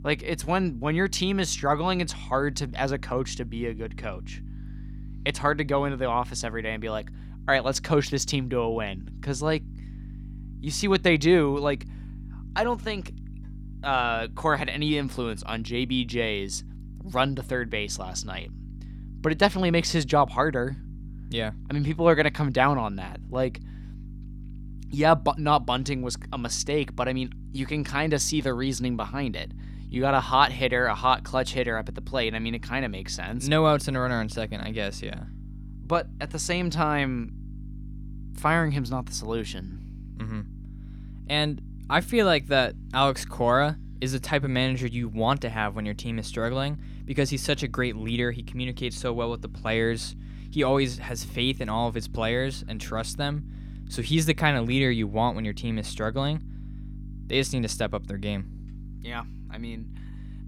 Like it's when when your team is struggling, it's hard to as a coach to be a good coach. It's hard to go into the office every day and be like, "All right, let's coach this team to a win." Cuz like you see what they do, like I don't think uh, Core had any influence on JBJ's run to third base last night, but it definitely makes his job harder. Yeah, I mean, people are gonna come down on that. Like, yeah, but not bunting was a mistake. But I mean, you can kind of see the reasoning behind it. You got a hot hitter, a hot clutch hitter up at the plate. I mean, it kind of makes sense. No outs and a runner on second. I guess, yeah. But at the same time, firing him's not the solution. Mm-hmm. And. I feel like that Alex Cora is the type of manager you want to have when your team is struggling because he's such a great leader. He communicates so well with the players. He always has faith in all of his players and trusts them. So he's the kind of leader you want when your team is struggling. They just need to step up their game. Yeah, I mean,